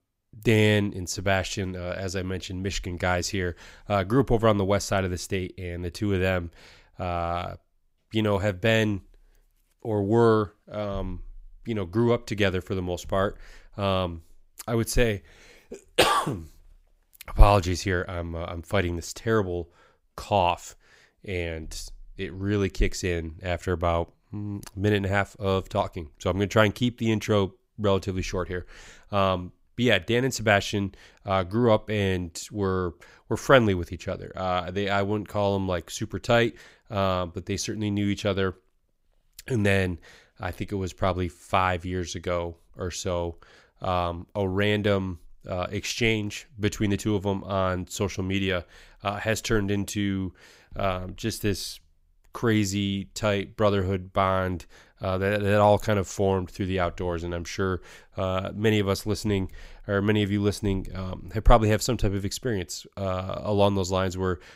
dan and sebastian uh, as i mentioned michigan guys here uh, group over on the west side of the state and the two of them uh, you know have been or were um, you know grew up together for the most part um, i would say apologies here I'm, uh, I'm fighting this terrible cough and it really kicks in after about a minute and a half of talking so i'm going to try and keep the intro relatively short here um, but yeah, Dan and Sebastian uh, grew up and were were friendly with each other. Uh, they I wouldn't call them like super tight, uh, but they certainly knew each other. And then I think it was probably five years ago or so, um, a random uh, exchange between the two of them on social media uh, has turned into um, just this crazy tight brotherhood bond. Uh, that, that all kind of formed through the outdoors and I'm sure uh, many of us listening or many of you listening um, have probably have some type of experience uh, along those lines where